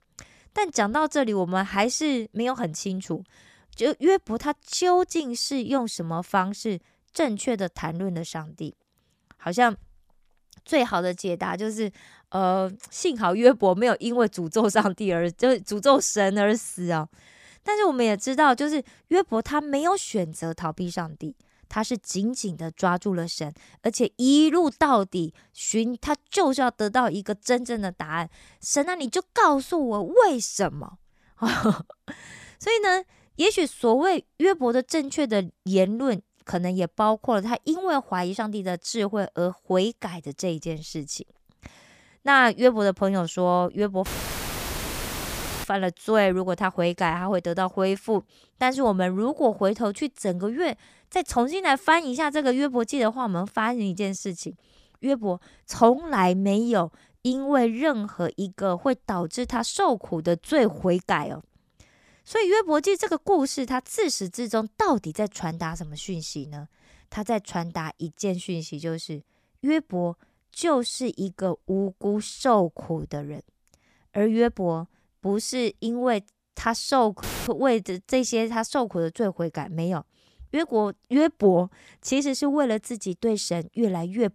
。但讲到这里，我们还是没有很清楚，就约伯他究竟是用什么方式正确的谈论了上帝。好像最好的解答就是，呃，幸好约伯没有因为诅咒上帝而就是诅咒神而死哦、啊，但是我们也知道，就是约伯他没有选择逃避上帝，他是紧紧的抓住了神，而且一路到底寻他，就是要得到一个真正的答案。神那、啊、你就告诉我为什么？所以呢，也许所谓约伯的正确的言论。可能也包括了他因为怀疑上帝的智慧而悔改的这一件事情。那约伯的朋友说，约伯犯了罪，如果他悔改，他会得到恢复。但是我们如果回头去整个月再重新来翻一下这个约伯记的话，我们发现一件事情：约伯从来没有因为任何一个会导致他受苦的罪悔改哦。所以约伯记这个故事，他自始至终到底在传达什么讯息呢？他在传达一件讯息，就是约伯就是一个无辜受苦的人，而约伯不是因为他受苦，为着这些他受苦的罪悔改没有，约国约伯其实是为了自己对神越来越